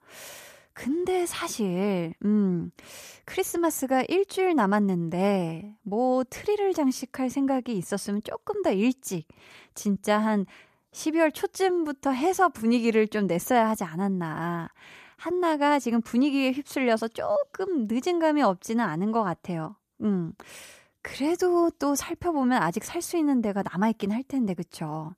근데 사실 음. 크리스마스가 일주일 남았는데 뭐 트리를 장식할 생각이 있었으면 조금 더 일찍 진짜 한 12월 초쯤부터 해서 분위기를 좀 냈어야 하지 않았나 한나가 지금 분위기에 휩쓸려서 조금 늦은 감이 없지는 않은 것 같아요. 음. 그래도 또 살펴보면 아직 살수 있는 데가 남아 있긴 할 텐데 그렇죠.